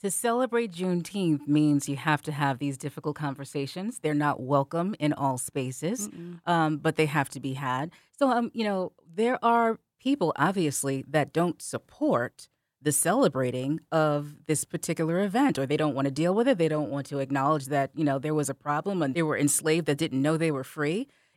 To celebrate Juneteenth means you have to have these difficult conversations. They're not welcome in all spaces, mm-hmm. um, but they have to be had. So, um, you know, there are people obviously that don't support. The celebrating of this particular event, or they don't want to deal with it. They don't want to acknowledge that, you know, there was a problem and they were enslaved that didn't know they were free.